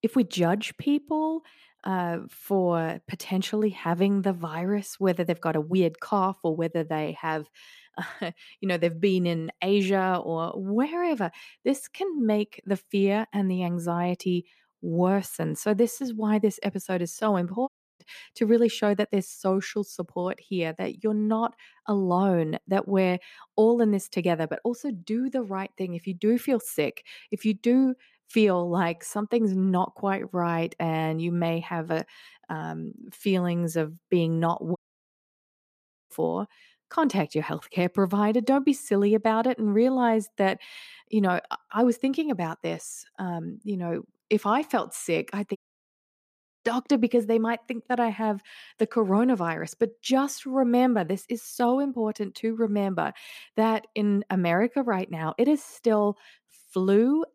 if we judge people uh, for potentially having the virus, whether they've got a weird cough or whether they have, uh, you know, they've been in Asia or wherever, this can make the fear and the anxiety worsen. So, this is why this episode is so important to really show that there's social support here, that you're not alone, that we're all in this together, but also do the right thing. If you do feel sick, if you do, feel like something's not quite right and you may have a, um, feelings of being not well before contact your healthcare provider don't be silly about it and realize that you know i was thinking about this um, you know if i felt sick i'd think doctor because they might think that i have the coronavirus but just remember this is so important to remember that in america right now it is still Flu